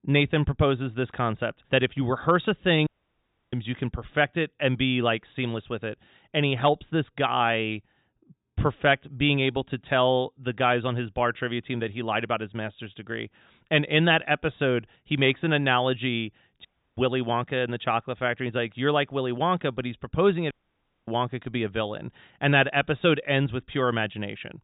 nathan proposes this concept that if you rehearse a thing times you can perfect it and be like seamless with it and he helps this guy Perfect being able to tell the guys on his bar trivia team that he lied about his master's degree. And in that episode, he makes an analogy to Willy Wonka and the chocolate factory. He's like, You're like Willy Wonka, but he's proposing it Wonka could be a villain. And that episode ends with pure imagination.